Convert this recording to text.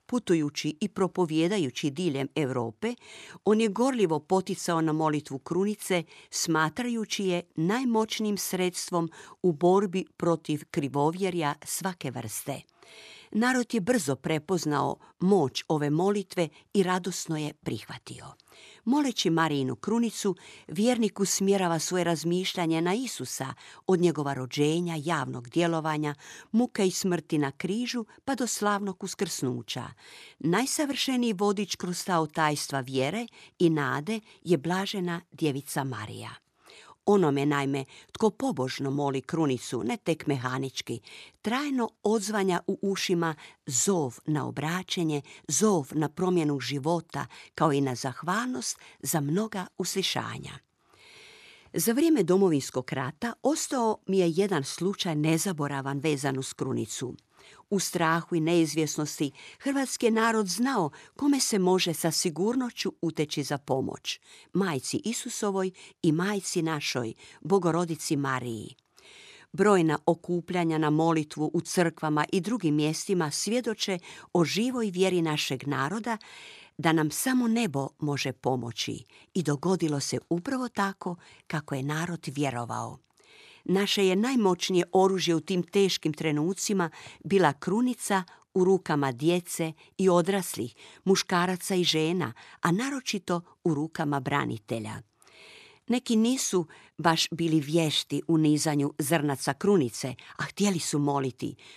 putujući i propovjedajući diljem Europe, on je gorljivo poticao na molitvu krunice, smatrajući je najmoćnijim sredstvom u borbi protiv krivovjerja svake vrste narod je brzo prepoznao moć ove molitve i radosno je prihvatio moleći marinu krunicu vjernik usmjerava svoje razmišljanje na isusa od njegova rođenja javnog djelovanja muke i smrti na križu pa do slavnog uskrsnuća najsavršeniji vodič kroz ta tajstva vjere i nade je blažena djevica marija onome najme tko pobožno moli krunicu, ne tek mehanički, trajno odzvanja u ušima zov na obraćenje, zov na promjenu života kao i na zahvalnost za mnoga uslišanja. Za vrijeme domovinskog rata ostao mi je jedan slučaj nezaboravan vezan uz krunicu. U strahu i neizvjesnosti hrvatski je narod znao kome se može sa sigurnošću uteći za pomoć majci Isusovoj i majci našoj Bogorodici Mariji. Brojna okupljanja na molitvu u crkvama i drugim mjestima svjedoče o živoj vjeri našeg naroda da nam samo nebo može pomoći i dogodilo se upravo tako kako je narod vjerovao. Naše je najmoćnije oružje u tim teškim trenucima bila krunica u rukama djece i odraslih, muškaraca i žena, a naročito u rukama branitelja. Neki nisu baš bili vješti u nizanju zrnaca krunice, a htjeli su moliti,